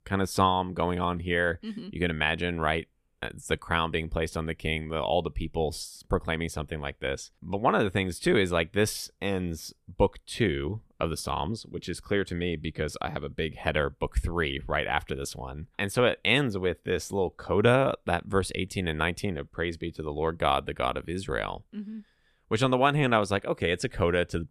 kind of psalm going on here. Mm-hmm. you can imagine, right, it's the crown being placed on the king, the, all the people proclaiming something like this. but one of the things, too, is like this ends book two of the psalms, which is clear to me because i have a big header, book three, right after this one. and so it ends with this little coda, that verse 18 and 19 of praise be to the lord god, the god of israel. Mm-hmm. Which on the one hand I was like, okay, it's a coda to